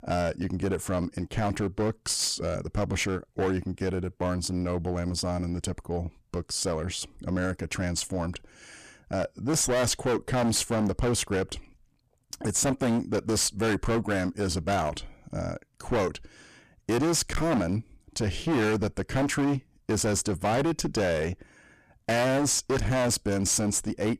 uh, you can get it from encounter books uh, the publisher or you can get it at barnes and noble amazon and the typical booksellers america transformed uh, this last quote comes from the postscript it's something that this very program is about uh, quote it is common to hear that the country is as divided today as it has been since the